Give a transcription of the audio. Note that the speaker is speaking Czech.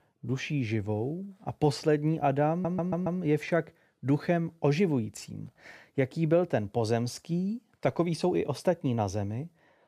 duší živou a poslední Adam je však Duchem oživujícím. Jaký byl ten pozemský, takový jsou i ostatní na zemi,